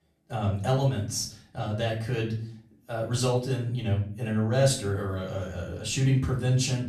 elements uh, that could uh, result in you know in an arrest or, or a, a shooting prevention